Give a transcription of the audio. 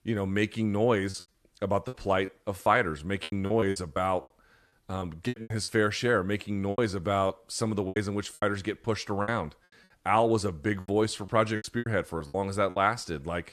You know, making noise. About the plight of fighters, making noise about um, getting his fair share, making noise about some of the ways in which fighters get pushed around. Al was a big voice for Project Spearhead for as long as that lasted. Like,